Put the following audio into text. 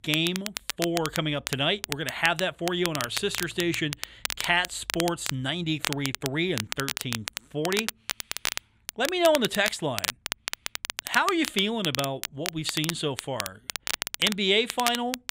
Game four coming up tonight. We're going to have that for you on our sister station, Cat Sports 93-3 and 1340. Let me know on the text line. How are you feeling about what we've seen so far? NBA final?